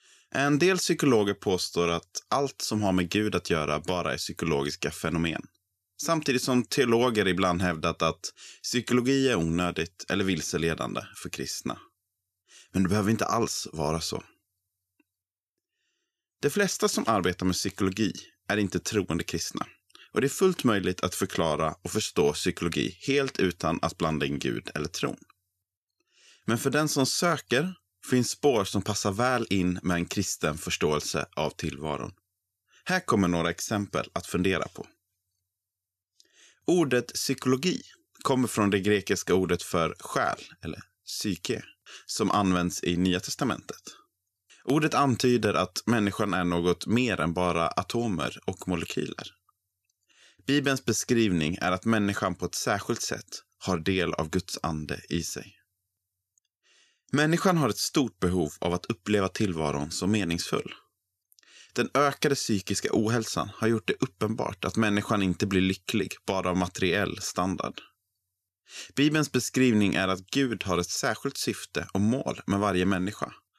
En del psykologer påstår att allt som har med Gud att göra bara är psykologiska fenomen. Samtidigt som teologer ibland hävdat att psykologi är onödigt eller vilseledande för kristna. Men det behöver inte alls vara så. De flesta som arbetar med psykologi är inte troende kristna. Och det är fullt möjligt att förklara och förstå psykologi helt utan att blanda in Gud eller tron. Men för den som söker finns spår som passar väl in med en kristen förståelse av tillvaron. Här kommer några exempel att fundera på. Ordet psykologi kommer från det grekiska ordet för själ, eller psyke, som används i Nya Testamentet. Ordet antyder att människan är något mer än bara atomer och molekyler. Bibelns beskrivning är att människan på ett särskilt sätt har del av Guds ande i sig. Människan har ett stort behov av att uppleva tillvaron som meningsfull. Den ökade psykiska ohälsan har gjort det uppenbart att människan inte blir lycklig bara av materiell standard. Bibelns beskrivning är att Gud har ett särskilt syfte och mål med varje människa.